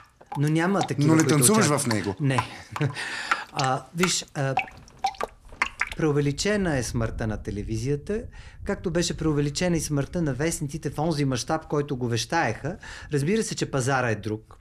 Но няма такива. Но не танцуваш които в него. Не. а, виж, преувеличена е смъртта на телевизията, както беше преувеличена и смъртта на вестниците в онзи мащаб, който го вещаеха. Разбира се, че пазара е друг.